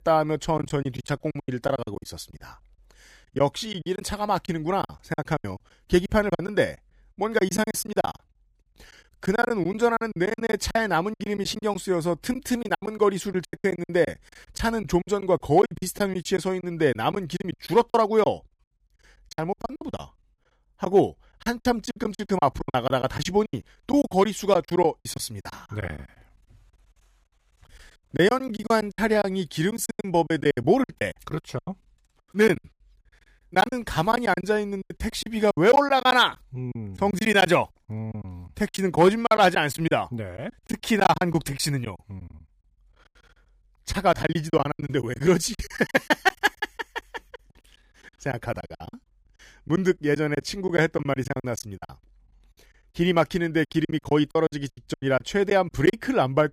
하며 천천히 뒷차 꽁무니를 따라가고 있었습니다. 역시 이 길은 차가 막히는구나 생각하며 계기판을 봤는데 뭔가 이상했습니다. 그날은 운전하는 내내 차에 남은 기름이 신경쓰여서 틈틈이 남은 거리수를 체크했는데 차는 좀 전과 거의 비슷한 위치에 서 있는데 남은 기름이 줄었더라고요. 잘못 봤나 보다. 하고 한참 찔끔찔끔 앞으로 나가다가 다시 보니 또 거리수가 줄어 있었습니다. 네. 내연기관 차량이 기름 쓰는 법에 대해 모를 때. 그렇죠. 는 나는 가만히 앉아있는데 택시비가 왜 올라가나 음. 성질이 나죠 음. 택시는 거짓말을 하지 않습니다 네? 특히나 한국 택시는요 음. 차가 달리지도 않았는데 왜 그러지 생각하다가 문득 예전에 친구가 했던 말이 생각났습니다 길이 막히는데 기름이 거의 떨어지기 직전이라 최대한 브레이크를 안